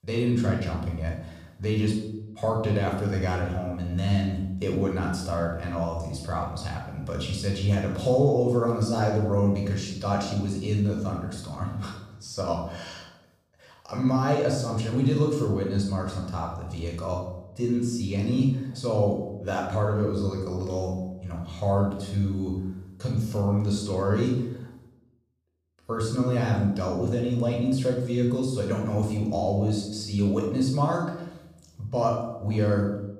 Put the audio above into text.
they didn't try jumping it. They just parked it after they got it home and then it would not start and all of these problems happened. But she said she had to pull over on the side of the road because she thought she was in the thunderstorm. so my assumption, we did look for witness marks on top of the vehicle. Didn't see any. So that part of it was like a little, you know, hard to confirm the story. Personally, I haven't dealt with any lightning strike vehicles. So I don't know if you always see a witness mark, but we are